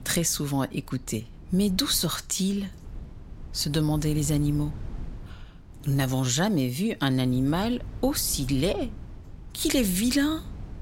très souvent écouté. Mais d'où sort-il se demandaient les animaux. Nous n'avons jamais vu un animal aussi laid. Qu'il est vilain